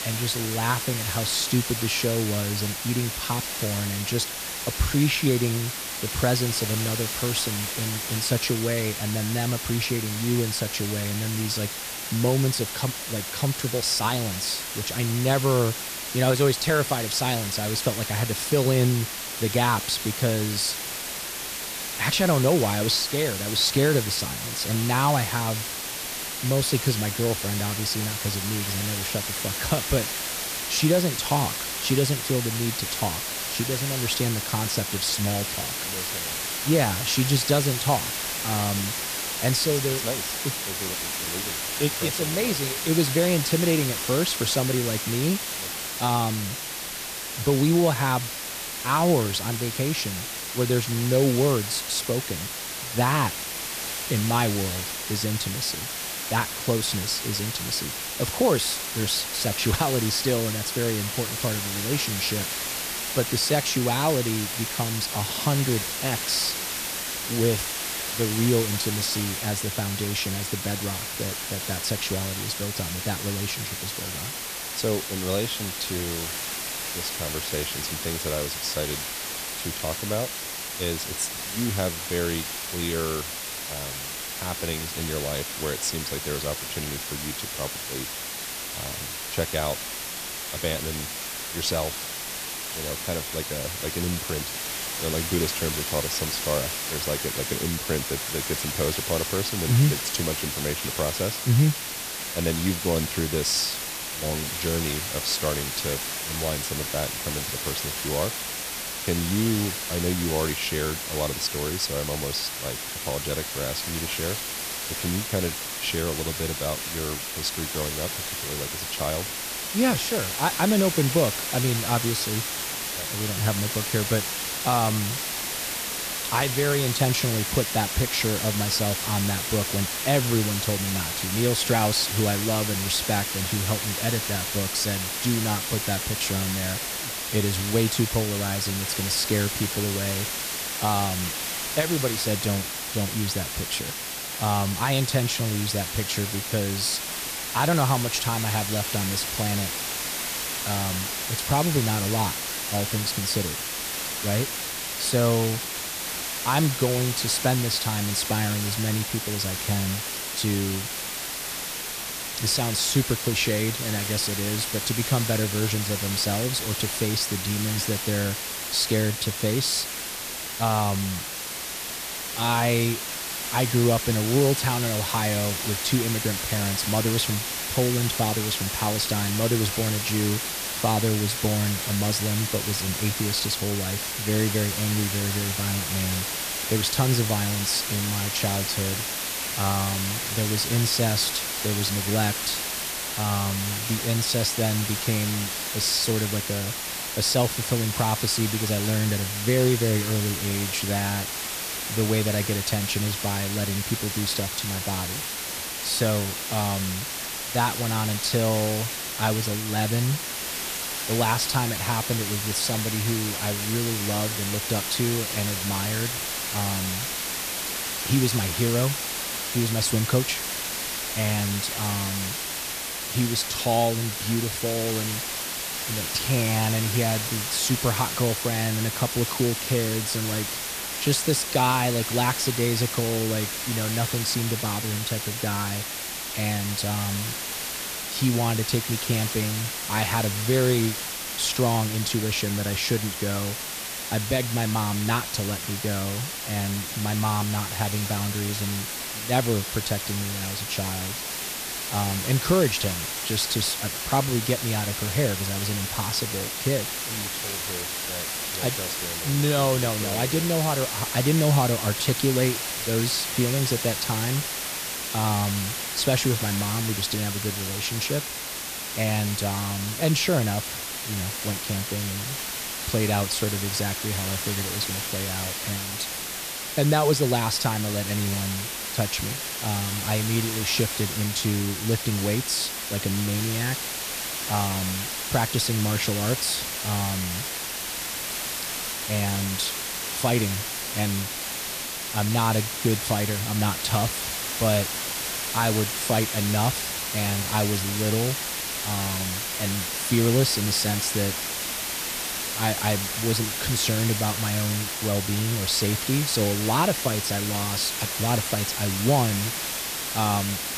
and just laughing at how stupid the show was and eating popcorn and just appreciating the presence of another person in in such a way and then them appreciating you in such a way and then these like moments of com- like comfortable silence which i never you know i was always terrified of silence i always felt like i had to fill in the gaps because Actually, I don't know why. I was scared. I was scared of the silence, and now I have mostly because my girlfriend. Obviously, not because of me, because I never shut the fuck up. But she doesn't talk. She doesn't feel the need to talk. She doesn't understand the concept of small talk. I that about her. Yeah, she just doesn't talk. Um, and so it's, there. It's nice. It, it's like relieving. It's, it, it's amazing. It was very intimidating at first for somebody like me. Oh. Um, but we will have hours on vacation where there's no words spoken, that in my world is intimacy. That closeness is intimacy. Of course, there's sexuality still, and that's a very important part of a relationship, but the sexuality becomes a hundred X with the real intimacy as the foundation, as the bedrock that, that that sexuality is built on, that that relationship is built on. So in relation to this conversation, some things that I was excited to talk about is it's you have very clear um, happenings in your life where it seems like there is opportunity for you to probably um, check out abandon yourself you know kind of like a like an imprint you know like buddhist terms they call it a samskara there's like a, like an imprint that, that gets imposed upon a person when mm-hmm. there's too much information to process mm-hmm. and then you've gone through this long journey of starting to unwind some of that and come into the person that you are can you i know you already shared a lot of the stories so i'm almost like apologetic for asking you to share but can you kind of share a little bit about your history growing up particularly like as a child yeah sure I, i'm an open book i mean obviously yeah. we don't have my book here but um I very intentionally put that picture of myself on that book when everyone told me not to. Neil Strauss, who I love and respect, and who helped me edit that book, said, "Do not put that picture on there. It is way too polarizing. It's going to scare people away." Um, everybody said, "Don't don't use that picture." Um, I intentionally use that picture because I don't know how much time I have left on this planet. Um, it's probably not a lot, all things considered, right? So i'm going to spend this time inspiring as many people as i can to it sounds super cliched and i guess it is but to become better versions of themselves or to face the demons that they're scared to face um, i i grew up in a rural town in ohio with two immigrant parents mother was from Poland, father was from Palestine, mother was born a Jew, father was born a Muslim, but was an atheist his whole life. Very, very angry, very, very violent man. There was tons of violence in my childhood. Um, there was incest, there was neglect. Um, the incest then became a sort of like a, a self fulfilling prophecy because I learned at a very, very early age that the way that I get attention is by letting people do stuff to my body. So, um, That went on until I was 11. The last time it happened, it was with somebody who I really loved and looked up to and admired. Um, He was my hero. He was my swim coach. And um, he was tall and beautiful and, you know, tan. And he had the super hot girlfriend and a couple of cool kids and, like, just this guy, like, lackadaisical, like, you know, nothing seemed to bother him type of guy. And um, he wanted to take me camping. I had a very strong intuition that I shouldn't go. I begged my mom not to let me go, and my mom, not having boundaries and never protecting me when I was a child, um, encouraged him just to probably get me out of her hair because I was an impossible kid. And you told her that you don't I, trust him. Or no, no, no. Or... I didn't know how to. I didn't know how to articulate those feelings at that time. Um, Especially with my mom, we just didn't have a good relationship, and um, and sure enough, you know, went camping and played out sort of exactly how I figured it was going to play out, and and that was the last time I let anyone touch me. Um, I immediately shifted into lifting weights like a maniac, um, practicing martial arts, um, and fighting. And I'm not a good fighter. I'm not tough. But I would fight enough, and I was little um, and fearless in the sense that I, I wasn't concerned about my own well-being or safety. So a lot of fights I lost, a lot of fights I won um,